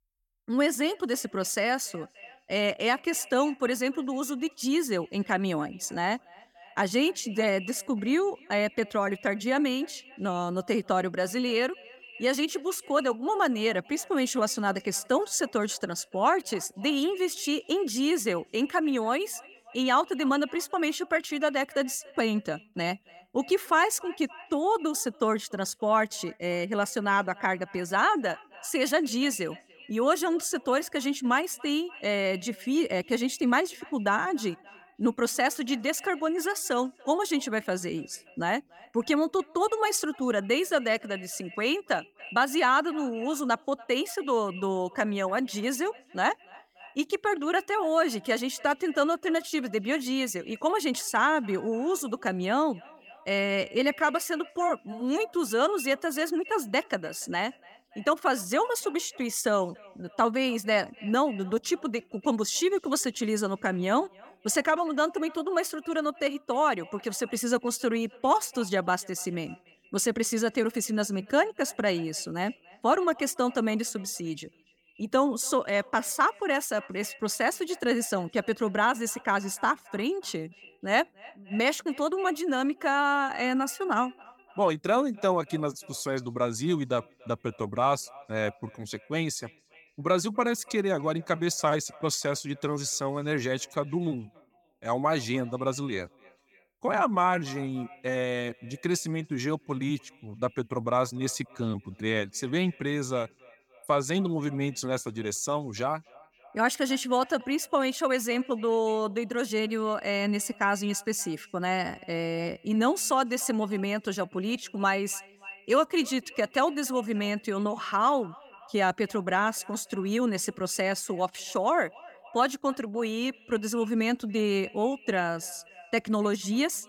Um exemplo desse processo é, é a questão, por exemplo, do uso de diesel em caminhões. Né? A gente é, descobriu é, petróleo tardiamente no, no território brasileiro. E a gente buscou, de alguma maneira, principalmente relacionada à questão do setor de transportes, de investir em diesel, em caminhões, em alta demanda, principalmente a partir da década de 50. Né? O que faz com que todo o setor de transporte é, relacionado à carga pesada seja diesel. E hoje é um dos setores que a gente mais tem, é, difi- é, que a gente tem mais dificuldade no processo de descarbonização. Como a gente vai fazer isso? Né? Porque montou toda uma estrutura desde a década de 50. Baseada no uso na potência do, do caminhão a diesel, né? e que perdura até hoje, que a gente está tentando alternativas de biodiesel. E como a gente sabe, o uso do caminhão é, ele acaba sendo por muitos anos e até às vezes muitas décadas, né? Então fazer uma substituição, talvez, né, Não do, do tipo de combustível que você utiliza no caminhão, você acaba mudando também toda uma estrutura no território, porque você precisa construir postos de abastecimento. Você precisa ter oficinas mecânicas para isso, né? Fora uma questão também de subsídio. Então, so, é, passar por, essa, por esse processo de transição que a Petrobras, nesse caso, está à frente, né? mexe com toda uma dinâmica é, nacional. Bom, entrando então aqui nas discussões do Brasil e da, da Petrobras, é, por consequência, o Brasil parece querer agora encabeçar esse processo de transição energética do mundo. É uma agenda brasileira. Qual é a margem é, de crescimento geopolítico da Petrobras nesse campo, Triel? Você vê a empresa fazendo movimentos nessa direção já? Eu acho que a gente volta principalmente ao exemplo do, do hidrogênio é, nesse caso em específico, né? É, e não só desse movimento geopolítico, mas eu acredito que até o desenvolvimento e o know-how que a Petrobras construiu nesse processo offshore pode contribuir para o desenvolvimento de outras tecnologias